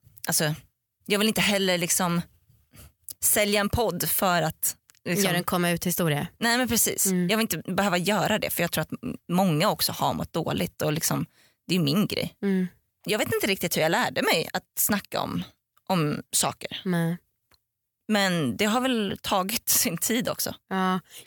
alltså, jag vill inte heller liksom sälja en podd för att liksom. göra den komma ut historia. Nej men precis, mm. jag vill inte behöva göra det för jag tror att många också har mått dåligt och liksom, det är ju min grej. Mm. Jag vet inte riktigt hur jag lärde mig att snacka om, om saker. Mm. Men det har väl tagit sin tid också. Ja,